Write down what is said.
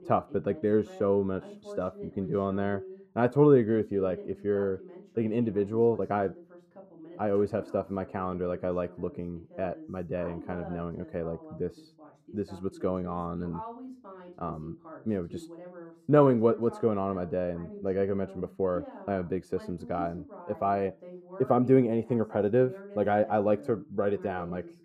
tough. But like, there's so much stuff you can do on there. And I totally agree with you. Like if you're like an individual, like I, I always have stuff in my calendar. Like I like looking at my day and kind of knowing, okay, like this, this is what's going on. And, um, you know, just knowing what what's going on in my day. And like, like I mentioned before I have a big systems guy. And if I, if i'm doing anything repetitive like I, I like to write it down like